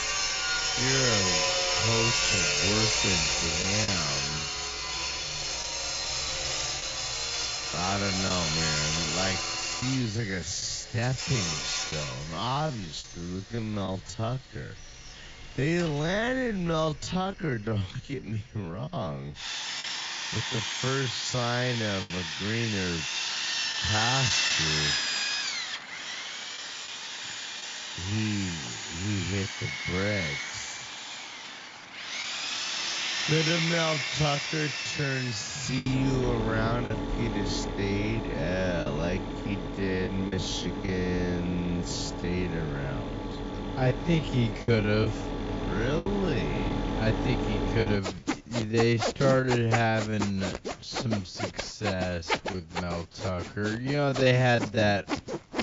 if you're a coach a worth a damn, I don't know, man. Like, he was like a stepping stone, obviously. Look at Mel Tucker. They landed Mel Tucker, don't get me wrong. But the first sign of a greener pasture, he he hit the bricks. Could a Mel Tucker turn CU around if he'd have stayed uh, like he did Michigan State around? I think he could have. Really? I think he could have. They started having some success with Mel Tucker. You know, they had that